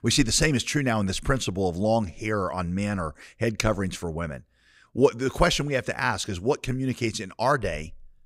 We see the same is true now in this principle of long hair on men or head coverings for women. What, the question we have to ask is what communicates in our day